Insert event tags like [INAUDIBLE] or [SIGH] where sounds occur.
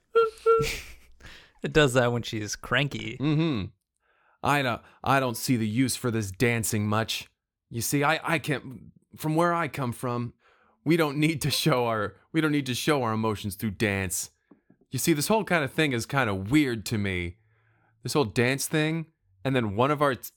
[LAUGHS] [LAUGHS] it does that when she's cranky. Mm-hmm. I don't, I don't see the use for this dancing much. You see, I, I can't... From where I come from, we don't need to show our... We don't need to show our emotions through dance. You see, this whole kind of thing is kind of weird to me. This whole dance thing, and then one of our t-